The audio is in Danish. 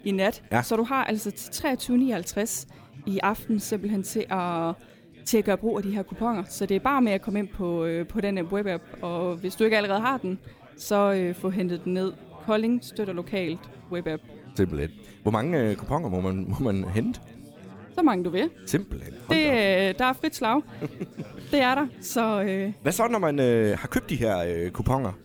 i nat. Ja. Så du har altså til 23.59 i aften simpelthen til at, til at gøre brug af de her kuponger. Så det er bare med at komme ind på, på denne webapp. Og hvis du ikke allerede har den, så uh, få hentet den ned. Calling støtter lokalt webapp. Simpelthen. Hvor mange kuponger må man, må man hente? Så mange du vil. Simpelthen. Hold det, øh, der er frit slag. det er der. Så, øh. Hvad så når man øh, har købt de her øh, kuponger?